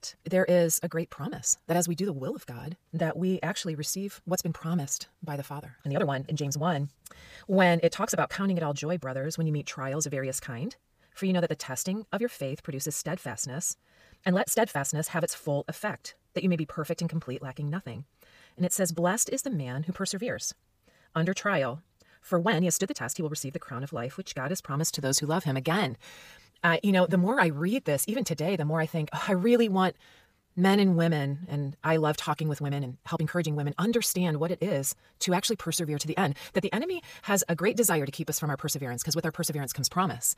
there is a great promise that as we do the will of god that we actually receive what's been promised by the father and the other one in james 1 when it talks about counting it all joy brothers when you meet trials of various kind for you know that the testing of your faith produces steadfastness, and let steadfastness have its full effect, that you may be perfect and complete, lacking nothing. And it says, Blessed is the man who perseveres under trial, for when he has stood the test, he will receive the crown of life, which God has promised to those who love him. Again, uh, you know, the more I read this, even today, the more I think, oh, I really want. Men and women, and I love talking with women and help encouraging women understand what it is to actually persevere to the end. That the enemy has a great desire to keep us from our perseverance, because with our perseverance comes promise.